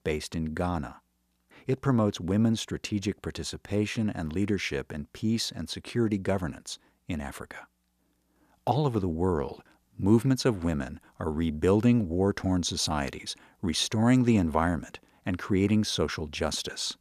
based in Ghana. It promotes women's strategic participation and leadership in peace and security governance in Africa. All over the world, movements of women are rebuilding war torn societies, restoring the environment, and creating social justice.